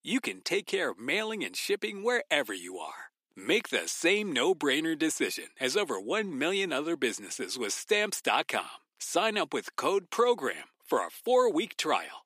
You can take care of mailing and shipping wherever you are. Make the same no brainer decision as over 1 million other businesses with Stamps.com. Sign up with Code Program for a four week trial,